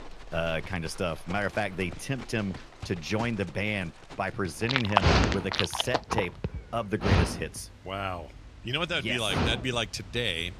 uh, kind of stuff. Matter of fact, they tempt him to join the band by presenting him with a cassette tape of the greatest hits. Wow. You know what that'd yes. be like? That'd be like today